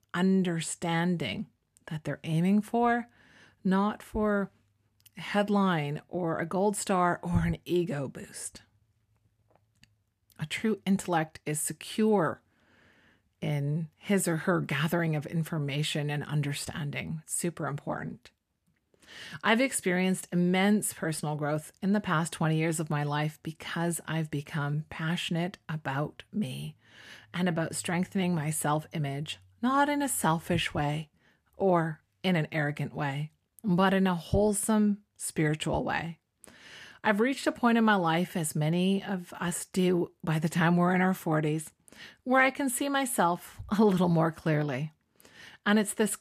understanding that they're aiming for, not for. Headline or a gold star or an ego boost. A true intellect is secure in his or her gathering of information and understanding. It's super important. I've experienced immense personal growth in the past 20 years of my life because I've become passionate about me and about strengthening my self image, not in a selfish way or in an arrogant way, but in a wholesome, Spiritual way. I've reached a point in my life, as many of us do by the time we're in our 40s, where I can see myself a little more clearly. And it's this